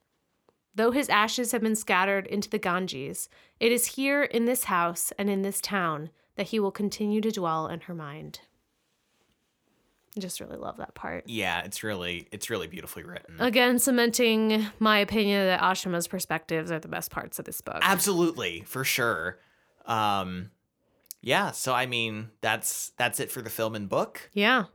Though his ashes have been scattered into the Ganges, it is here in this house and in this town that he will continue to dwell in her mind. I just really love that part yeah it's really it's really beautifully written again cementing my opinion that ashima's perspectives are the best parts of this book absolutely for sure um yeah so i mean that's that's it for the film and book yeah